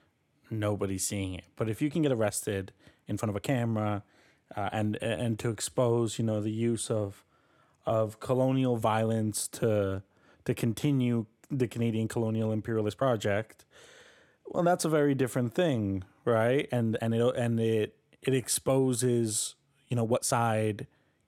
nobody's seeing it but if you can get arrested in front of a camera uh, and and to expose you know the use of of colonial violence to to continue the Canadian colonial imperialist project, well that's a very different thing right and and it and it, it exposes you know what side